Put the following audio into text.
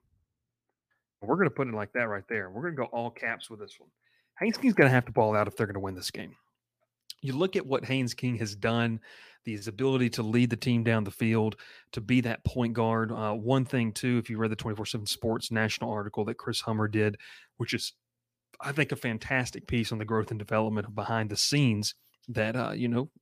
we're going to put it like that right there. We're going to go all caps with this one. Haynes King's going to have to ball out if they're going to win this game. You look at what Haynes King has done, his ability to lead the team down the field, to be that point guard. Uh, one thing, too, if you read the 24-7 Sports National article that Chris Hummer did, which is, I think, a fantastic piece on the growth and development behind the scenes that, uh, you know,